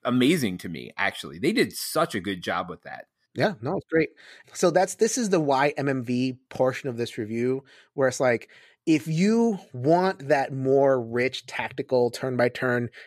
amazing to me actually they did such a good job with that yeah no it's great so that's this is the why mmv portion of this review where it's like if you want that more rich tactical turn by turn